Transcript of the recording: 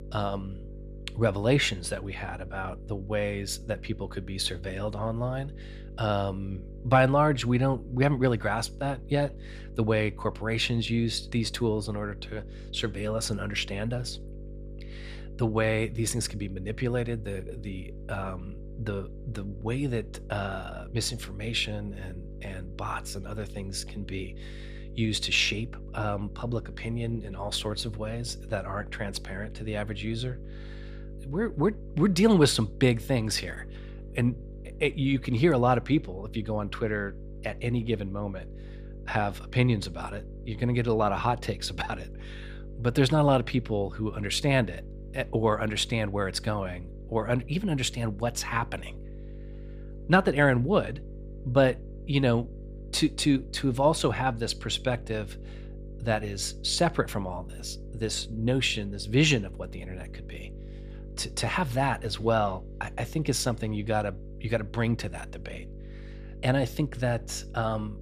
um, revelations that we had about the ways that people could be surveilled online. Um, by and large, we don't, we haven't really grasped that yet the way corporations used these tools in order to surveil us and understand us. The way these things can be manipulated, the the um, the the way that uh, misinformation and and bots and other things can be used to shape um, public opinion in all sorts of ways that aren't transparent to the average user, we're we're, we're dealing with some big things here, and it, you can hear a lot of people if you go on Twitter at any given moment have opinions about it. You're going to get a lot of hot takes about it, but there's not a lot of people who understand it. Or understand where it's going, or un- even understand what's happening. Not that Aaron would, but you know, to to to have also have this perspective that is separate from all this, this notion, this vision of what the internet could be. To, to have that as well, I, I think is something you gotta you gotta bring to that debate. And I think that um,